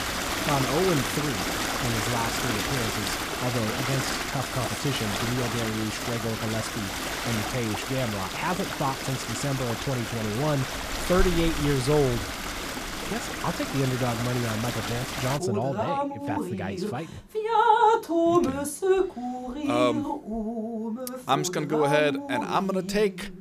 gone zero and three. In his last three appearances, although against tough competition, Benil Dariush, Gregor Gillespie, and Mateusz Gamrot hasn't fought since December of 2021, 38 years old. I guess I'll take the underdog money on Michael Jans- Johnson all day if that's the guy he's fighting. Okay. Um. I'm just going to go ahead and I'm going to take